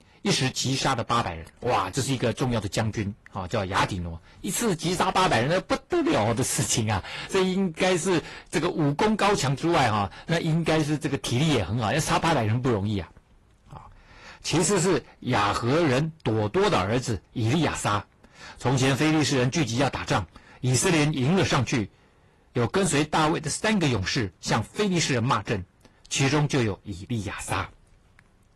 一时击杀的八百人，哇，这是一个重要的将军啊，叫亚底挪，一次击杀八百人那不得了的事情啊，这应该是这个武功高强之外哈、啊，那应该是这个体力也很好，要杀八百人不容易啊，啊，其次是雅和人朵多的儿子以利亚撒，从前非利士人聚集要打仗，以色列迎了上去，有跟随大卫的三个勇士向非利士人骂阵，其中就有以利亚撒。